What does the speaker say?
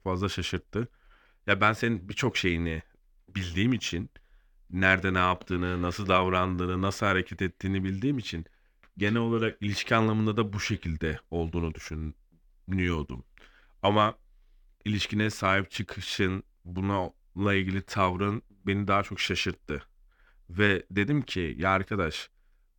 fazla şaşırttı. Ya yani ben senin birçok şeyini bildiğim için. Nerede ne yaptığını, nasıl davrandığını, nasıl hareket ettiğini bildiğim için genel olarak ilişki anlamında da bu şekilde olduğunu düşünüyordum. Ama ilişkine sahip çıkışın bununla ilgili tavrın beni daha çok şaşırttı. Ve dedim ki ya arkadaş